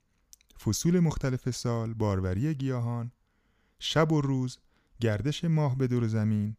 فصول مختلف سال باروری گیاهان شب و روز گردش ماه به دور زمین